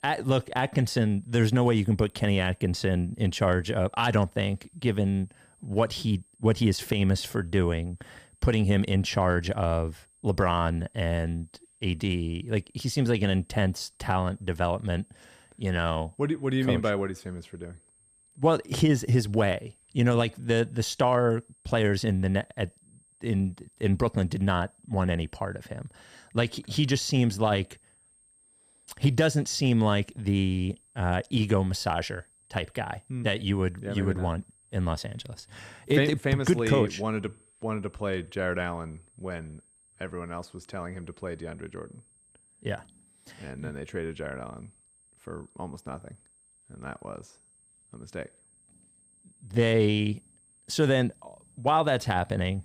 At, look, Atkinson, there's no way you can put Kenny Atkinson in charge of I don't think given what he what he is famous for doing putting him in charge of LeBron and AD, like he seems like an intense talent development. You know what? Do you, what do you coach. mean by what he's famous for doing? Well, his his way. You know, like the the star players in the net at, in in Brooklyn did not want any part of him. Like he just seems like he doesn't seem like the uh, ego massager type guy mm-hmm. that you would yeah, you would not. want in Los Angeles. F- it, it famously coach. wanted to, wanted to play Jared Allen when. Everyone else was telling him to play DeAndre Jordan. Yeah. And then they traded Jared Allen for almost nothing. And that was a mistake. They, so then while that's happening,